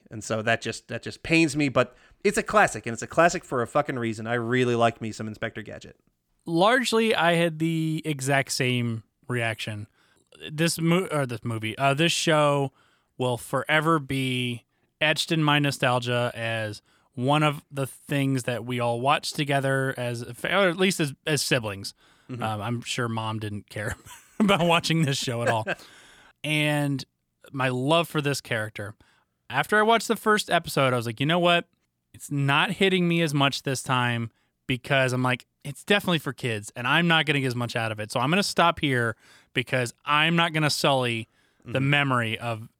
and so that just that just pains me. But it's a classic, and it's a classic for a fucking reason. I really like me some Inspector Gadget. Largely, I had the exact same reaction. This, mo- or this movie, uh, this show, will forever be etched in my nostalgia as one of the things that we all watched together, as or at least as, as siblings. Mm-hmm. Um, I'm sure mom didn't care about watching this show at all, and my love for this character. After I watched the first episode, I was like, you know what? It's not hitting me as much this time because I'm like, it's definitely for kids and I'm not going to get as much out of it. So I'm going to stop here because I'm not going to sully the mm-hmm. memory of